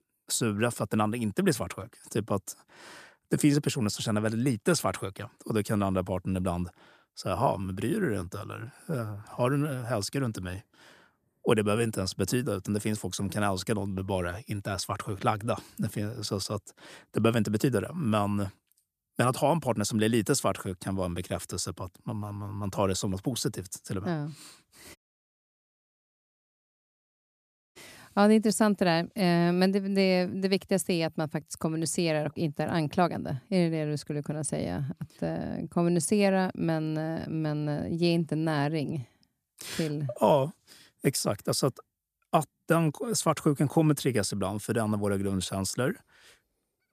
sura för att den andra inte blir svartsjuk. Typ att, det finns ju personer som känner väldigt lite svartsjuka. Och då kan den andra parten ibland säga, ja men bryr du dig inte eller? Uh, har du, älskar du inte mig? Och det behöver inte ens betyda, utan det finns folk som kan önska nåt men bara inte är svartsjuklagda. Det finns, Så lagda. Det behöver inte betyda det. Men, men att ha en partner som blir lite svartsjuk kan vara en bekräftelse på att man, man, man tar det som något positivt till och med. Ja, ja det är intressant det där. Men det, det, det viktigaste är att man faktiskt kommunicerar och inte är anklagande. Är det det du skulle kunna säga? Att Kommunicera, men, men ge inte näring. till... Ja, exakt. Alltså att, den svartsjukan kommer triggas ibland, för det av våra grundkänslor.